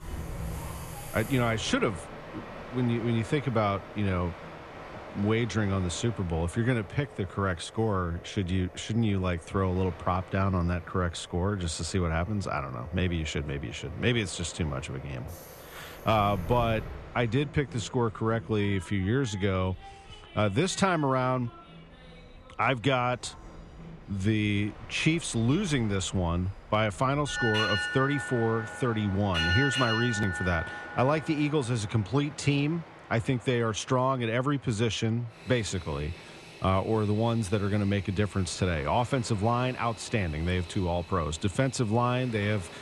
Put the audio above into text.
i you know i should have when you when you think about you know wagering on the super bowl if you're going to pick the correct score should you shouldn't you like throw a little prop down on that correct score just to see what happens i don't know maybe you should maybe you shouldn't maybe it's just too much of a gamble uh but i did pick the score correctly a few years ago uh this time around i've got the Chiefs losing this one by a final score of 34 31. Here's my reasoning for that. I like the Eagles as a complete team. I think they are strong at every position, basically, uh, or the ones that are going to make a difference today. Offensive line, outstanding. They have two All Pros. Defensive line, they have.